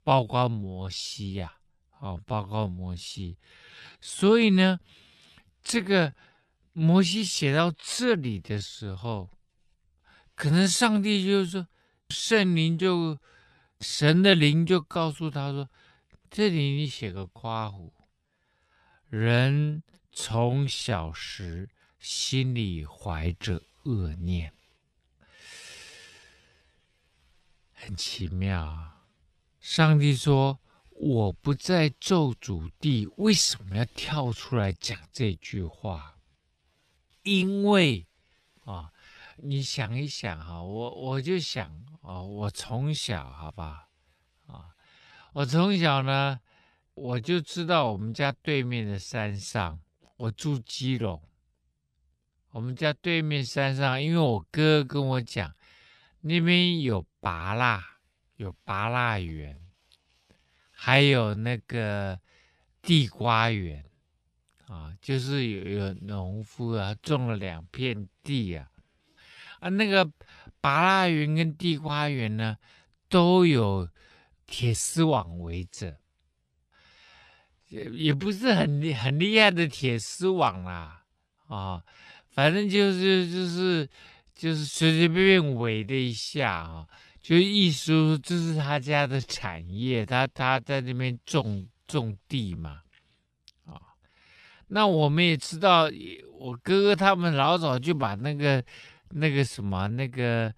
包括摩西呀，啊，包括摩西。所以呢，这个摩西写到这里的时候，可能上帝就说，圣灵就神的灵就告诉他说，这里你写个夸虎，人从小时心里怀着恶念，很奇妙啊。上帝说，我不在咒诅地，为什么要跳出来讲这句话？因为啊、哦，你想一想啊，我我就想啊、哦，我从小好不好啊、哦？我从小呢，我就知道我们家对面的山上，我住基隆，我们家对面山上，因为我哥哥跟我讲，那边有拔蜡，有拔蜡园，还有那个地瓜园啊、哦，就是有有农夫啊，种了两片地啊，啊，那个拔蜡园跟地瓜园呢，都有铁丝网围着，也也不是很很厉害的铁丝网啦。啊、哦，反正就是就是就是随随、就是、便便围了一下啊、哦，就意思是就是他家的产业，他他在那边种种地嘛，啊、哦，那我们也知道，我哥哥他们老早就把那个那个什么那个